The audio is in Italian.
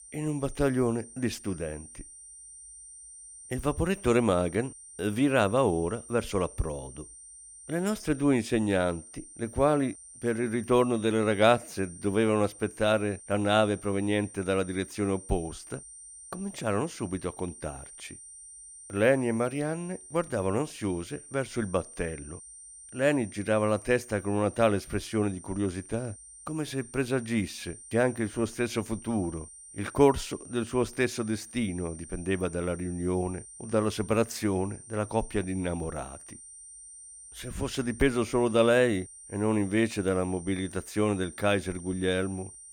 in un battaglione di studenti. Il vaporetto Remagen virava ora verso l'approdo. Le nostre due insegnanti, le quali per il ritorno delle ragazze dovevano aspettare la nave proveniente dalla direzione opposta, Cominciarono subito a contarci. Leni e Marianne guardavano ansiose verso il battello. Leni girava la testa con una tale espressione di curiosità, come se presagisse che anche il suo stesso futuro, il corso del suo stesso destino dipendeva dalla riunione o dalla separazione della coppia di innamorati. Se fosse dipeso solo da lei e non invece dalla mobilitazione del Kaiser Guglielmo